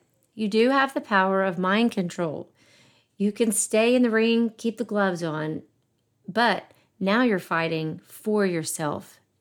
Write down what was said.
You do have the power of mind control. You can stay in the ring, keep the gloves on, but now you're fighting for yourself,